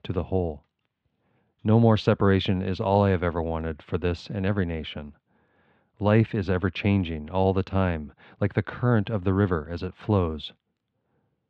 to the whole. No more separation is all I have ever wanted for this and every nation. Life is ever changing all the time, like the current of the river as it flows.